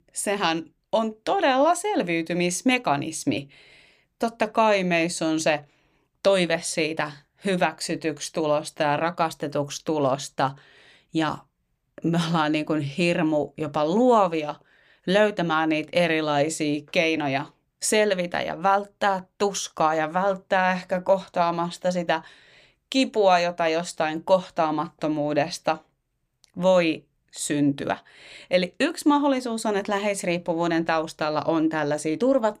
sehän on todella selviytymismekanismi. Totta kai meissä on se toive siitä hyväksytyksi tulosta ja rakastetuksi tulosta, ja me ollaan niin kuin hirmu jopa luovia löytämään niitä erilaisia keinoja selvitä ja välttää tuskaa ja välttää ehkä kohtaamasta sitä kipua, jota jostain kohtaamattomuudesta voi syntyä. Eli yksi mahdollisuus on, että läheisriippuvuuden taustalla on tällaisia